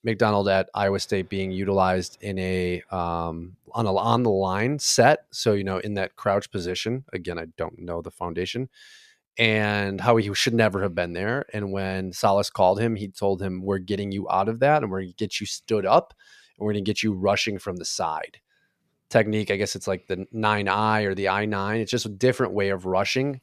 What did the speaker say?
McDonald at Iowa State being utilized in a, um, on a on the line set. So you know, in that crouch position. Again, I don't know the foundation and how he should never have been there. And when Salas called him, he told him, "We're getting you out of that, and we're going to get you stood up, and we're going to get you rushing from the side." Technique, I guess it's like the nine I or the I nine. It's just a different way of rushing,